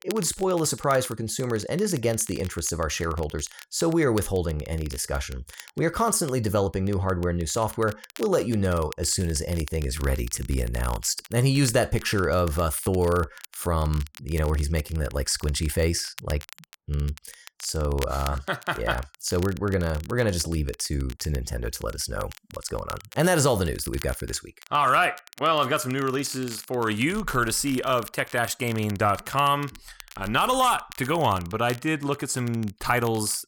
it would spoil the surprise for consumers and is against the interests of our shareholders so we are withholding any discussion we are constantly developing new hardware and new software we'll let you know as soon as anything is ready to be announced and he used that picture of uh, thor from you know where he's making that like squinchy face like mm so uh yeah so we're, we're gonna we're gonna just leave it to to nintendo to let us know what's going on and that is all the news that we've got for this week all right well i've got some new releases for you courtesy of tech-gaming.com uh, not a lot to go on but i did look at some titles